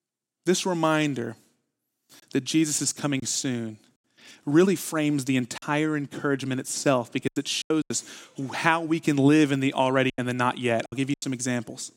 this reminder that Jesus is coming soon really frames the entire encouragement itself because it shows us how we can live in the already and the not yet. I'll give you some examples.